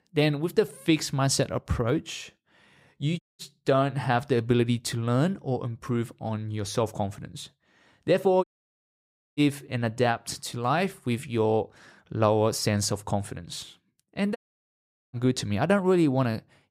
then with the fixed mindset approach, you just don't have the ability to learn or improve on your self-confidence. therefore, live and adapt to life with your lower sense of confidence. and that sound good to me. i don't really want to